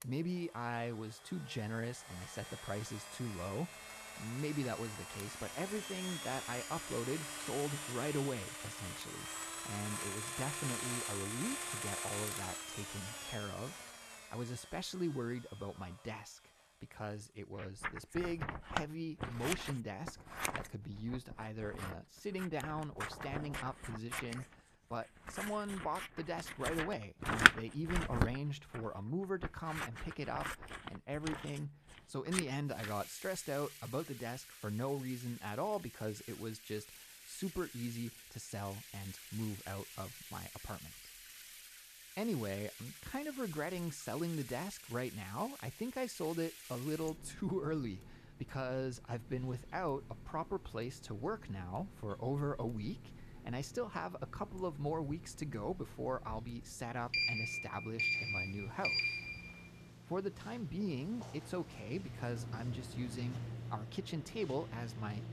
maybe I was too generous and I set the prices too low. Maybe that was the case, but everything that I uploaded sold right away, essentially. And it was definitely a relief to get all of that taken care of. I was especially worried about my desk because it was this big, heavy, motion desk that could be used either in a sitting down or standing up position. But someone bought the desk right away and they even arranged for a mover to come and pick it up and everything. So, in the end, I got stressed out about the desk for no reason at all because it was just super easy to sell and move out of my apartment. Anyway, I'm kind of regretting selling the desk right now. I think I sold it a little too early because I've been without a proper place to work now for over a week, and I still have a couple of more weeks to go before I'll be set up and established in my new house. For the time being, it's okay because I'm just using our kitchen table as my